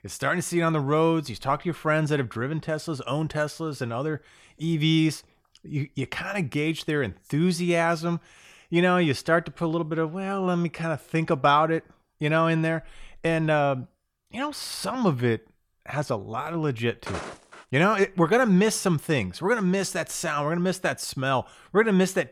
it's starting to see it on the roads. You talk to your friends that have driven Teslas, own Teslas, and other EVs. You you kind of gauge their enthusiasm. You know, you start to put a little bit of well, let me kind of think about it. You know, in there, and uh, you know, some of it has a lot of legit to it. You know, it, we're gonna miss some things. We're gonna miss that sound. We're gonna miss that smell. We're gonna miss that